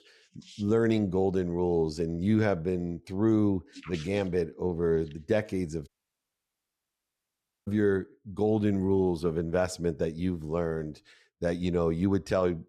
learning golden rules and you have been through the gambit over the decades of of your golden rules of investment that you've learned that you know you would tell